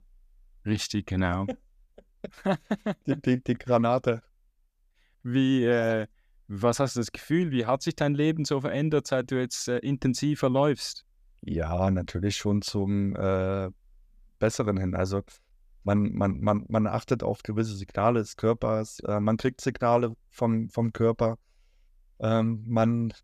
Richtig, genau. die, die, die Granate. Wie äh, was hast du das Gefühl? Wie hat sich dein Leben so verändert, seit du jetzt äh, intensiver läufst? Ja, natürlich schon zum äh, besseren hin. Also man, man, man, man achtet auf gewisse Signale des Körpers. Äh, man kriegt Signale vom, vom Körper. Ähm, man